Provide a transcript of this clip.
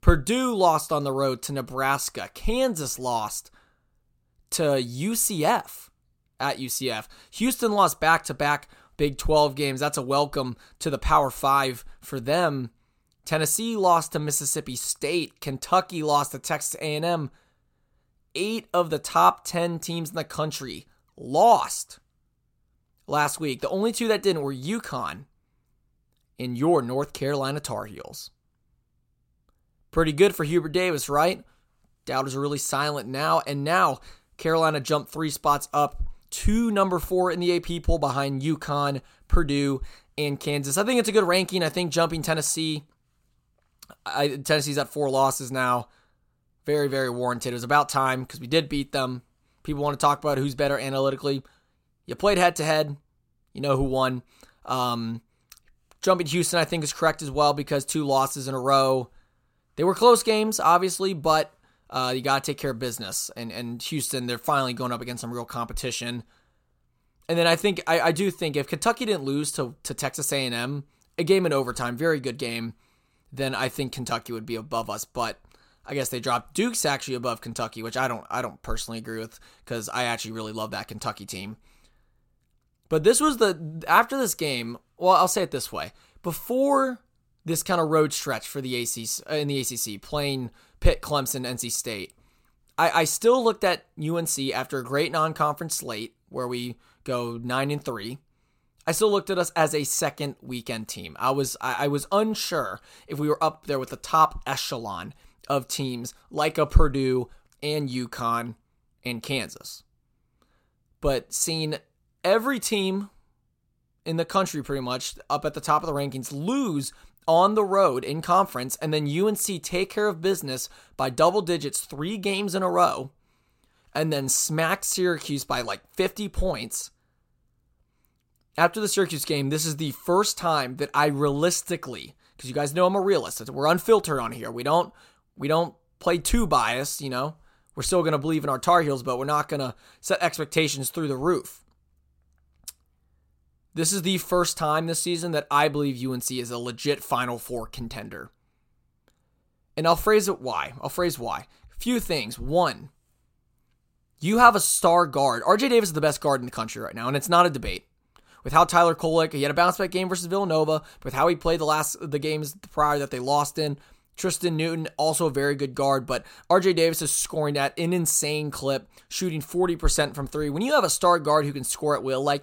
Purdue lost on the road to Nebraska. Kansas lost to UCF. At UCF, Houston lost back-to-back Big 12 games. That's a welcome to the Power Five for them. Tennessee lost to Mississippi State. Kentucky lost to Texas A&M. Eight of the top 10 teams in the country lost. Last week the only two that didn't were Yukon and your North Carolina Tar Heels. Pretty good for Hubert Davis, right? Doubt is really silent now and now Carolina jumped 3 spots up to number 4 in the AP poll behind Yukon, Purdue and Kansas. I think it's a good ranking. I think jumping Tennessee I, Tennessee's at 4 losses now. Very very warranted. It was about time cuz we did beat them. People want to talk about who's better analytically you played head to head you know who won um, jumping houston i think is correct as well because two losses in a row they were close games obviously but uh, you got to take care of business and, and houston they're finally going up against some real competition and then i think i, I do think if kentucky didn't lose to, to texas a&m a game in overtime very good game then i think kentucky would be above us but i guess they dropped duke's actually above kentucky which i don't i don't personally agree with because i actually really love that kentucky team but this was the after this game. Well, I'll say it this way: before this kind of road stretch for the ACC in the ACC, playing Pitt, Clemson, NC State, I, I still looked at UNC after a great non-conference slate where we go nine and three. I still looked at us as a second weekend team. I was I, I was unsure if we were up there with the top echelon of teams like a Purdue and Yukon and Kansas. But seeing every team in the country pretty much up at the top of the rankings lose on the road in conference and then UNC take care of business by double digits 3 games in a row and then smack Syracuse by like 50 points after the Syracuse game this is the first time that i realistically cuz you guys know i'm a realist we're unfiltered on here we don't we don't play too biased you know we're still going to believe in our tar heels but we're not going to set expectations through the roof this is the first time this season that i believe unc is a legit final four contender and i'll phrase it why i'll phrase why a few things one you have a star guard rj davis is the best guard in the country right now and it's not a debate with how tyler Kolick he had a bounce back game versus villanova with how he played the last the games prior that they lost in Tristan Newton, also a very good guard, but R.J. Davis is scoring at an in insane clip, shooting 40% from three. When you have a star guard who can score at will